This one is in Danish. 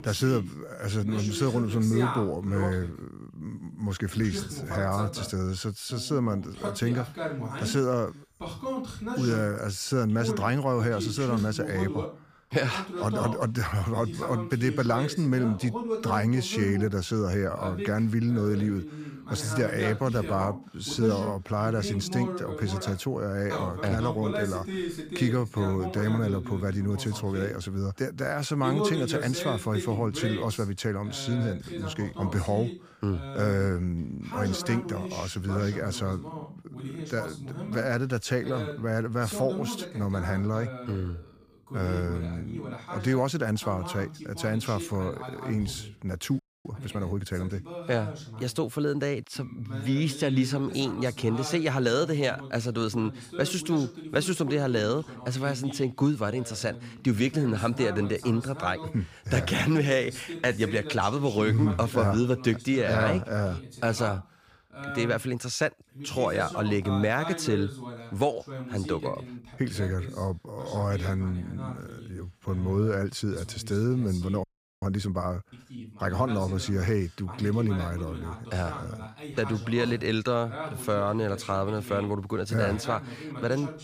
Der sidder, altså, når man sidder rundt om sådan en mødebord med måske flest herrer til stede, så, så, sidder man og tænker, der sidder, ud af, altså, sidder en masse drengrøv her, og så sidder der en masse aber. Ja. Og, og, og, og det er balancen mellem de drenge sjæle, der sidder her og gerne vil noget i livet, og så de der aber, der bare sidder og plejer deres instinkt og pisser territorier af og knalder ja. rundt eller kigger på damerne eller på, hvad de nu er tiltrukket af osv. Der, der er så mange ting at tage ansvar for i forhold til også, hvad vi taler om sidenhen, måske om behov mm. øhm, og instinkter og så videre, ikke Altså, der, hvad er det, der taler? Hvad er, er forrest, når man handler, ikke? Mm. Øhm, og det er jo også et ansvar at tage, at tage, ansvar for ens natur, hvis man overhovedet kan tale om det. Ja. Jeg stod forleden dag, så viste jeg ligesom en, jeg kendte. Se, jeg har lavet det her. Altså, du ved sådan, hvad synes du, hvad synes du om det, jeg har lavet? Altså, var jeg sådan tænkte, gud, var det interessant. Det er jo virkeligheden ham der, den der indre dreng, ja. der gerne vil have, at jeg bliver klappet på ryggen mm, og får ja. at vide, hvor dygtig jeg er, ja, ikke? Ja. Altså, det er i hvert fald interessant, tror jeg, at lægge mærke til, hvor han dukker op. Helt sikkert, og, og at han jo på en måde altid er til stede, men hvornår han ligesom bare rækker hånden op og siger: Hey, du glemmer lige mig et øjeblik. Ja. Da du bliver lidt ældre, 40'erne eller 30'erne 40'erne, hvor du begynder at tage ja. ansvar, hvordan